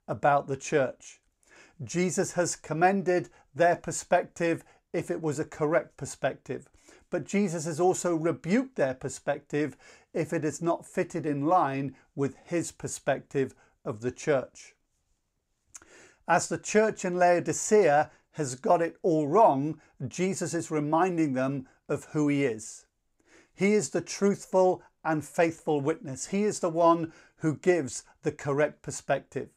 about the church jesus has commended their perspective if it was a correct perspective but jesus has also rebuked their perspective if it is not fitted in line with his perspective of the church as the church in laodicea has got it all wrong jesus is reminding them of who he is he is the truthful and faithful witness he is the one who gives the correct perspective